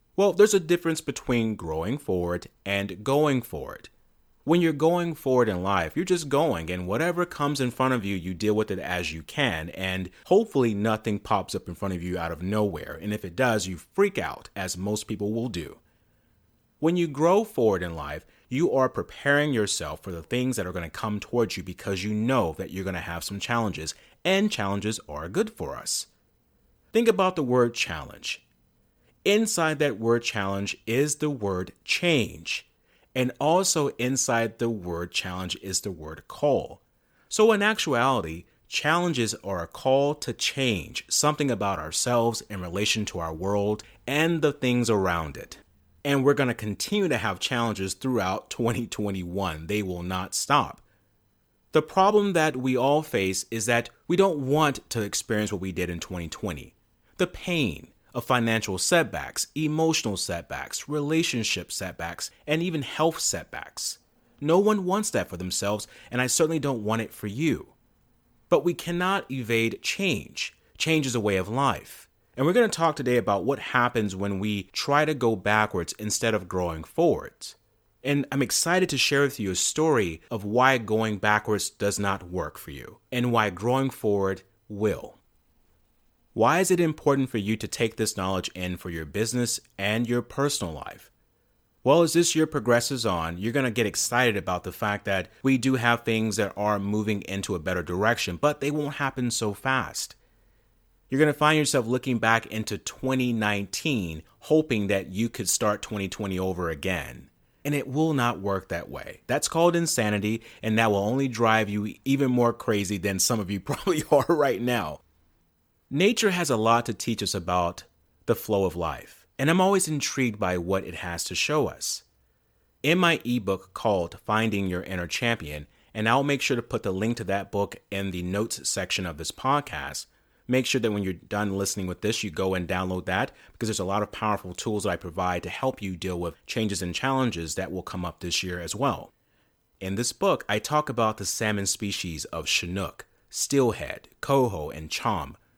Well, there's a difference between growing forward and going forward. When you're going forward in life, you're just going, and whatever comes in front of you, you deal with it as you can, and hopefully, nothing pops up in front of you out of nowhere. And if it does, you freak out, as most people will do. When you grow forward in life, you are preparing yourself for the things that are going to come towards you because you know that you're going to have some challenges, and challenges are good for us. Think about the word challenge. Inside that word challenge is the word change. And also, inside the word challenge is the word call. So, in actuality, challenges are a call to change something about ourselves in relation to our world and the things around it. And we're going to continue to have challenges throughout 2021. They will not stop. The problem that we all face is that we don't want to experience what we did in 2020, the pain. Of financial setbacks, emotional setbacks, relationship setbacks, and even health setbacks. No one wants that for themselves, and I certainly don't want it for you. But we cannot evade change. Change is a way of life. And we're gonna to talk today about what happens when we try to go backwards instead of growing forwards. And I'm excited to share with you a story of why going backwards does not work for you, and why growing forward will. Why is it important for you to take this knowledge in for your business and your personal life? Well, as this year progresses on, you're gonna get excited about the fact that we do have things that are moving into a better direction, but they won't happen so fast. You're gonna find yourself looking back into 2019, hoping that you could start 2020 over again. And it will not work that way. That's called insanity, and that will only drive you even more crazy than some of you probably are right now. Nature has a lot to teach us about the flow of life, and I'm always intrigued by what it has to show us. In my ebook called Finding Your Inner Champion, and I'll make sure to put the link to that book in the notes section of this podcast. Make sure that when you're done listening with this, you go and download that because there's a lot of powerful tools that I provide to help you deal with changes and challenges that will come up this year as well. In this book, I talk about the salmon species of Chinook, Steelhead, Coho, and Chom.